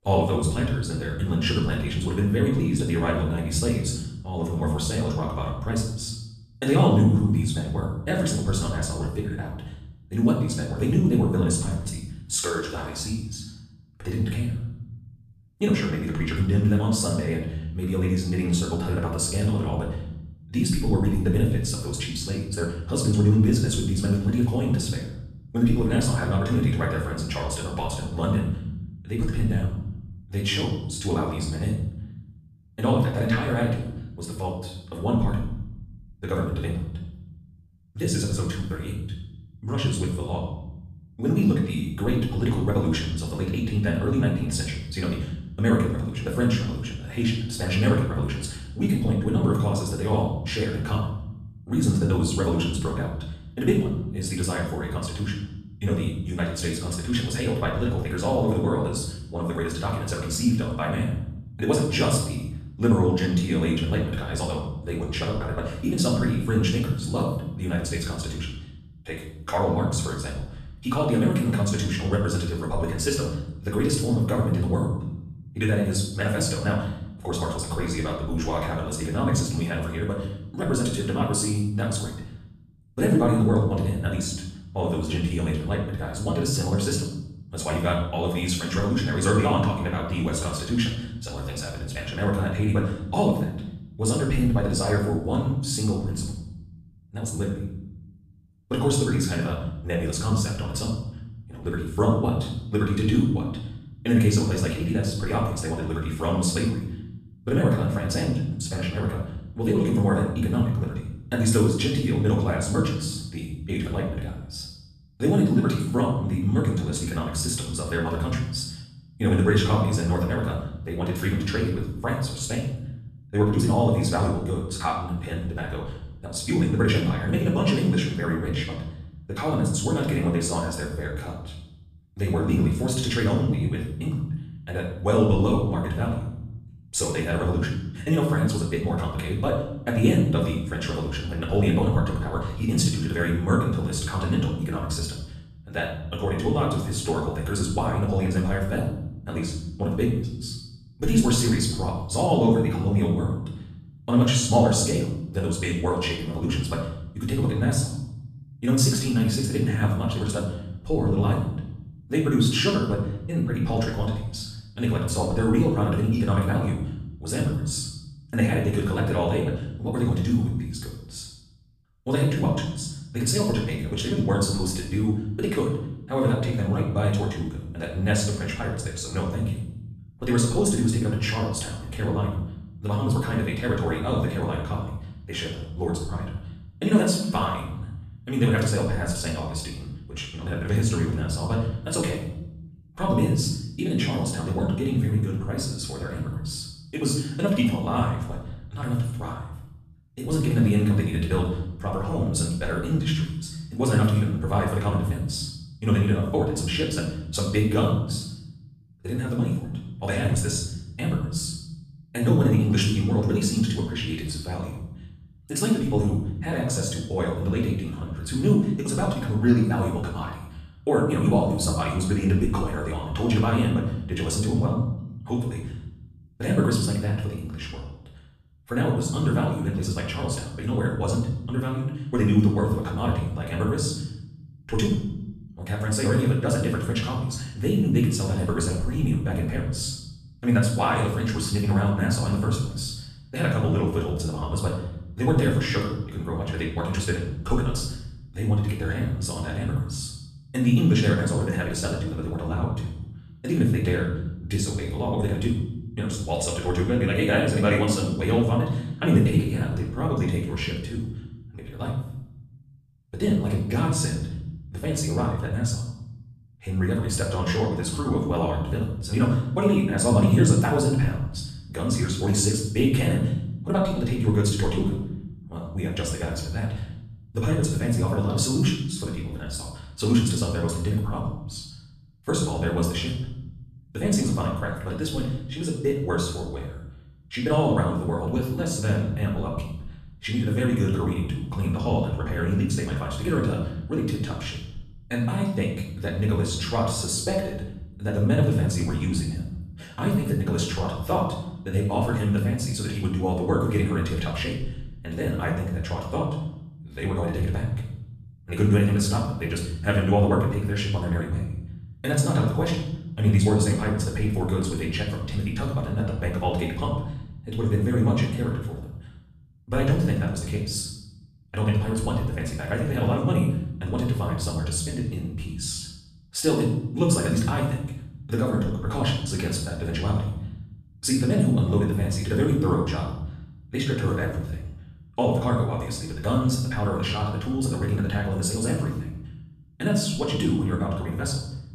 All of those planters and in their inland sugar plantations would have been very pleased at the arrival of ninety slaves, all of whom were for sale at rock bottom prices. And they all knew who these men were. Every single person on Nassau would have figured it out. They knew what these men were. They knew they were villainous pirates, the scourge of the high seas. But they didn't care. You know, sure maybe the preacher condemned them on Sunday, and maybe a lady's knitting circle tutted about the scandal of it all, but these people were reaping the benefits of those cheap slaves. Their husbands were doing business with these men with plenty of coin to spare. When the people of Nassau had an opportunity to write their friends in Charleston or Boston or London, they put the pin down. They chose to allow these men in. And all of that, that entire attitude, was the fault of one party the Government of England. This is Episode 238 Brushes with the Law. When we look at the great political revolutions of the late 18th and early 19th centuries, you know, the American Revolution, the French Revolution, the Haitian and Spanish American revolutions, we can point to a number of causes that they all shared in common. Reasons that those revolutions broke out. And a big one is the desire for a constitution. You know, the United States Constitution was hailed by political thinkers all over the world as one of the greatest documents ever conceived of by man. And it wasn't just the liberal, genteel, age of enlightenment guys, although they wouldn't shut up about it, but even some pretty fringe thinkers loved the United States Constitution. Take Karl Marx, for example. He called the American constitutional representative republican system the greatest form of government in the world. He did that in his manifesto. Now, of course, Marx wasn't crazy about the bourgeois capitalist economic system we had over here, but representative democracy, that was great. But everybody in the world wanted in, at least all of those genteel Age of Enlightenment guys, wanted a similar system. That's why you've got all of these French revolutionaries early on talking about the U.S. Constitution. Similar things happened in Spanish America and Haiti, but all of that was underpinned by the desire for one single principle, and that was liberty. But of course, liberty is kind of a nebulous concept on its own. You know, liberty from what? Liberty to do what? And in the case of a place like Haiti, that's pretty obvious. They wanted liberty from slavery. But America and France and Spanish America, well, they were looking for more of an economic liberty. At least those genteel middle class merchants, the Age of Enlightenment guys. They wanted liberty from the mercantilist economic systems of their mother countries. You know, in the British colonies in North America, they wanted freedom to trade with France or Spain. They were producing all of these valuable goods, cotton and hemp and tobacco, that was fueling the British Empire and making a bunch of Englishmen very rich, but the colonists were not getting what they saw as their fair cut. They were legally forced to trade only with England and at well below market value. So they had a revolution. And you know, France was a bit more complicated, but at the end of the French Revolution, when Napoleon Bonaparte took power, he instituted a very mercantilist continental economic system. And that, according to a lot of historical thinkers, is why Napoleon's empire fell, at least one of the big reasons. But these were serious problems all over the colonial world. On a much smaller scale, than those big world shaping revolutions, but you could take a look at Nassau. You know, in 1696 they didn't have much, they were just a poor little island. They produced sugar, but in pretty paltry quantities, and they collected salt, but their real product of any economic value was ambergris. And they had it, they could collect it all day, but what were they going to do with these goods? Well, they had two options. They could sail for Jamaica, which they really weren't supposed to do, but they could. However, that would take them right by Tortuga and that nest of French pirates there, so no thank you. What they were supposed to do was take it up to Charlestown in Carolina. The Bahamas were kind of a territory of the Carolina colony. They shared the Lord's Proprietor. And you know, that's fine. I mean, they would have to sail past St. Augustine, which, you know, they had a bit of a history with Nassau, but that's okay. Problem is, even in Charlestown, they weren't getting very good prices for their ambergris. It was enough to keep them alive, but not enough to thrive. It wasn't giving them the income they needed to build proper homes and better industries. It wasn't enough to even provide for the common defense. You know, they needed a fort and some ships and some big guns. But they didn't have the money for it. All they had was this ambergris. And no one in the English speaking world really seemed to appreciate its value. It's like the people who had access to oil in the late 1800s, who knew it was about to become a really valuable commodity. Or, you know, you all knew somebody who was really into Bitcoin early on and told you to buy in, but did you listen to him? Well, hopefully. But ambergris was like that for the English world. For now, it was undervalued in places like Charlestown, but you know where it wasn't undervalued? Where they knew the worth of a commodity like ambergris? Tortuga. Or Cap Francais, or any of a dozen different French colonies, they knew they could sell that ambergris at a premium back in Paris. I mean, that's why the French were sniffing around Nassau in the first place. They had a couple little footholds in the Bahamas, but they weren't there for sugar. They couldn't grow much of it. They weren't interested in coconuts. They wanted to get their hands on that ambergris. And the English there at Nassau would have been happy to sell it to them, but they weren't allowed to. And even if they dared disobey the law, what were they going to do? You know, just waltz up to Tortuga and be like, hey guys, anybody wants some whale vomit? I mean, they'd take it, yeah, but they'd probably take your ship too. And maybe your life. But then, like a godsend, the fancy arrived at Nassau. Henry Every stepped on shore with his crew of well armed villains. And, you know,. What do you need, Nassau money? Here's a thousand pounds. Guns, here's 46. Big cannon. What about people to take your goods to Tortuga? Well, we have just the guys for that. The pirates of the Fancy offered a lot of solutions for the people of Nassau, solutions to some of their most endemic problems. First of all, there was the ship. The Fancy was a fine craft, but at this point, she was a bit worse for wear. She'd been all around the world with less than ample upkeep. She needed a very good careening to clean the hull and repair any leaks they might find to get her into really tip top shape. And I think that Nicholas Trot suspected that the men of the Fancy were using him. I think that Nicholas Trot thought. That they offered him the fancy so that he would do all the work of getting her in tip top shape. And then I think that Trot thought they were going to take it back. And he couldn't do anything to stop them. They'd just have him do all the work and take their ship on their merry way. And that's not out of the question. I mean, these were the same pirates that paid for goods with a check from Timothy Tugmutton at the Bank of Aldgate Pump. It would have been very much in character for them. But I don't think that was the case. I don't think the pirates wanted the fancy back. I think they had a lot of money and wanted to find somewhere to spend it in peace. Still, it looks like, at least I think, the governor took precautions against that eventuality. See, the men who unloaded the fancy did a very thorough job, they stripped her of everything. All of the cargo, obviously, but the guns and the powder and the shot and the tools and the rigging and the tackle and the sails, everything. And that's what you do when you're about to careen a vessel.